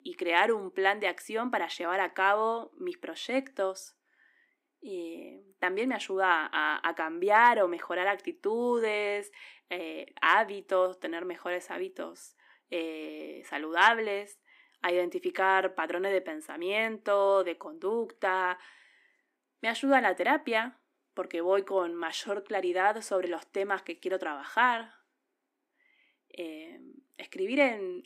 y crear un plan de acción para llevar a cabo mis proyectos. Eh, también me ayuda a, a cambiar o mejorar actitudes, eh, hábitos, tener mejores hábitos eh, saludables, a identificar patrones de pensamiento, de conducta. Me ayuda en la terapia, porque voy con mayor claridad sobre los temas que quiero trabajar. Eh, escribir en,